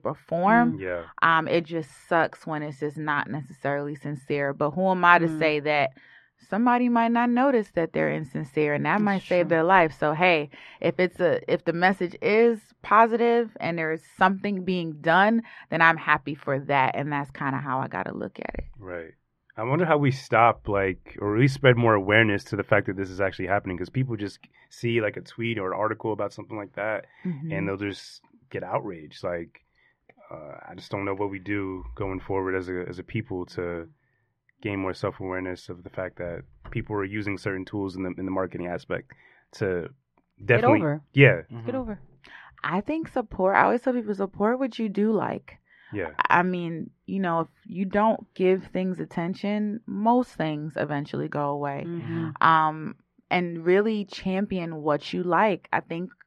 or form mm, yeah um it just sucks when it's just not necessarily sincere but who am i mm-hmm. to say that somebody might not notice that they're insincere and that that's might true. save their life so hey if it's a if the message is positive and there's something being done then i'm happy for that and that's kind of how i got to look at it right i wonder how we stop like or at least spread more awareness to the fact that this is actually happening because people just see like a tweet or an article about something like that mm-hmm. and they'll just get outraged like uh, i just don't know what we do going forward as a as a people to gain more self awareness of the fact that people are using certain tools in the in the marketing aspect to definitely. Get over. Yeah. Mm-hmm. Get over. I think support I always tell people support what you do like. Yeah. I mean, you know, if you don't give things attention, most things eventually go away. Mm-hmm. Um and really champion what you like, I think